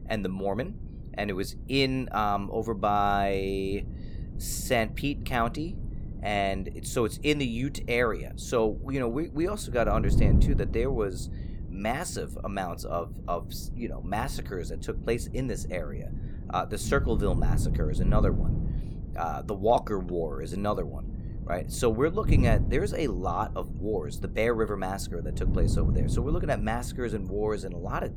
and the Mormon, and it was in, um, over by saint pete county and it's, so it's in the ute area so you know we, we also got to understand too that there was massive amounts of, of you know massacres that took place in this area uh, the circleville massacre is another one uh, the walker war is another one right so we're looking at there's a lot of wars the bear river massacre that took place over there so we're looking at massacres and wars and a lot of